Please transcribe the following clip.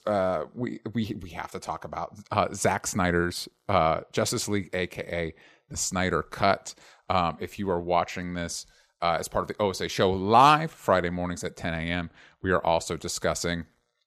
we we we have to talk about uh Zack Snyder's uh Justice League, aka the Snyder Cut. Um, if you are watching this uh, as part of the OSA show live Friday mornings at 10 a.m., we are also discussing uh